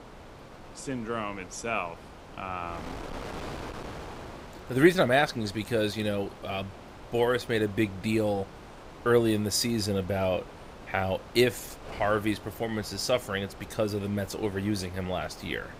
syndrome itself. Um, the reason I'm asking is because you know uh, Boris made a big deal. Early in the season, about how if Harvey's performance is suffering, it's because of the Mets overusing him last year.